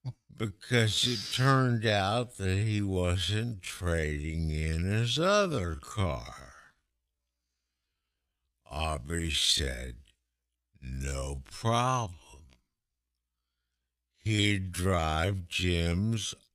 because it turned out that he wasn't trading in his other car. Aubrey said, No problem. He'd drive Jim's